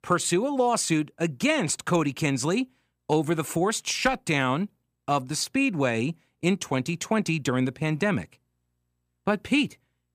pursue a lawsuit against Cody Kinsley. Over the forced shutdown of the Speedway in 2020 during the pandemic. But Pete,